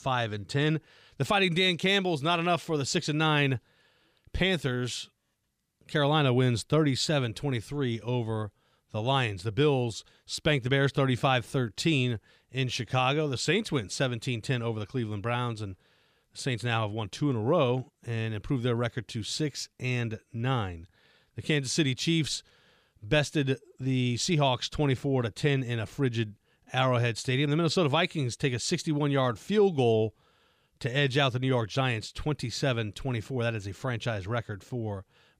five and ten. The fighting Dan Campbell is not enough for the six and nine Panthers. Carolina wins 37 23 over the Lions. The Bills spank the Bears 35 13 in Chicago. The Saints win 17 10 over the Cleveland Browns and saints now have won two in a row and improved their record to six and nine the kansas city chiefs bested the seahawks 24 to 10 in a frigid arrowhead stadium the minnesota vikings take a 61 yard field goal to edge out the new york giants 27 24 that is a franchise record for